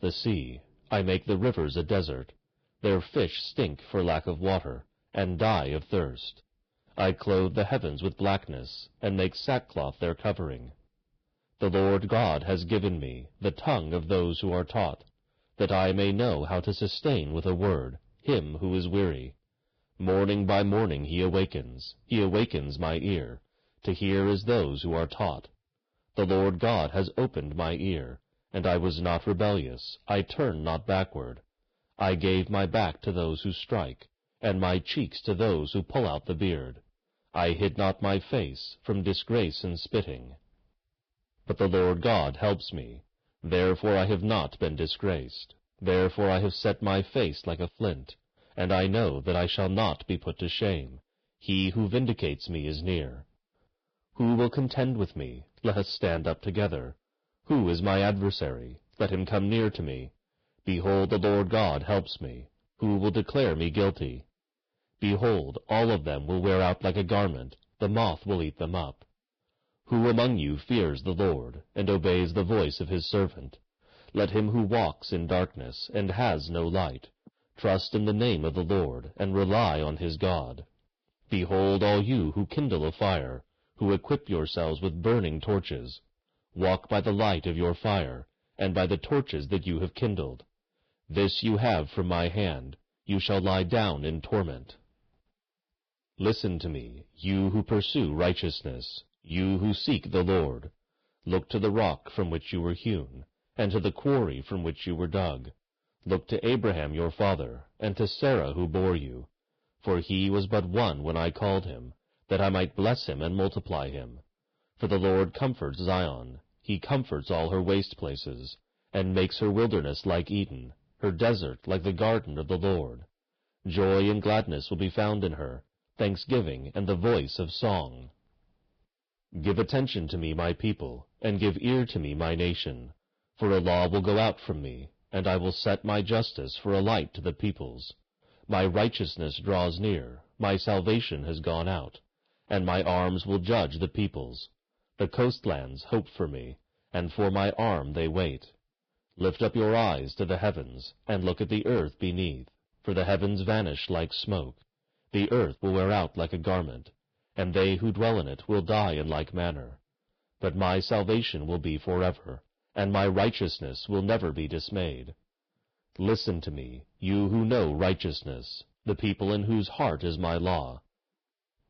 the sea, I make the rivers a desert, their fish stink for lack of water, and die of thirst. I clothe the heavens with blackness, and make sackcloth their covering. The Lord God has given me, the tongue of those who are taught, that I may know how to sustain with a word, him who is weary. Morning by morning he awakens, he awakens my ear, to hear as those who are taught. The Lord God has opened my ear, and I was not rebellious, I turned not backward. I gave my back to those who strike, and my cheeks to those who pull out the beard. I hid not my face from disgrace and spitting. But the Lord God helps me, therefore I have not been disgraced, therefore I have set my face like a flint, and I know that I shall not be put to shame, he who vindicates me is near. Who will contend with me? Let us stand up together. Who is my adversary? Let him come near to me. Behold, the Lord God helps me. Who will declare me guilty? Behold, all of them will wear out like a garment. The moth will eat them up. Who among you fears the Lord, and obeys the voice of his servant? Let him who walks in darkness, and has no light, trust in the name of the Lord, and rely on his God. Behold, all you who kindle a fire. Who equip yourselves with burning torches. Walk by the light of your fire, and by the torches that you have kindled. This you have from my hand. You shall lie down in torment. Listen to me, you who pursue righteousness, you who seek the Lord. Look to the rock from which you were hewn, and to the quarry from which you were dug. Look to Abraham your father, and to Sarah who bore you. For he was but one when I called him that I might bless him and multiply him. For the Lord comforts Zion, He comforts all her waste places, and makes her wilderness like Eden, her desert like the garden of the Lord. Joy and gladness will be found in her, thanksgiving and the voice of song. Give attention to me, my people, and give ear to me, my nation. For a law will go out from me, and I will set my justice for a light to the peoples. My righteousness draws near, my salvation has gone out. And my arms will judge the peoples. The coastlands hope for me, and for my arm they wait. Lift up your eyes to the heavens, and look at the earth beneath, for the heavens vanish like smoke. The earth will wear out like a garment, and they who dwell in it will die in like manner. But my salvation will be forever, and my righteousness will never be dismayed. Listen to me, you who know righteousness, the people in whose heart is my law